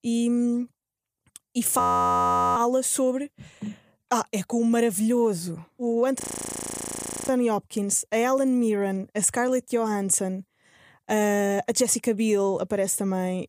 e fala sobre ah é com o maravilhoso o Anthony Hopkins a Ellen Mirren a Scarlett Johansson uh, a Jessica Biel aparece também